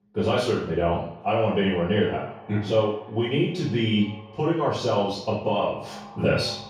I certainly don't. I don't want to be anywhere near that. Mm-hmm. So we need to be putting ourselves above this.